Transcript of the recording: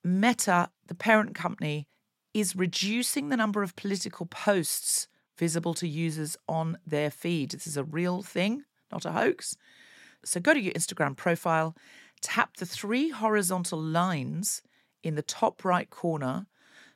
Meta, the parent company, is reducing the number of political posts visible to users on their feed. This is a real thing, not a hoax. So go to your Instagram profile, tap the three horizontal lines in the top right corner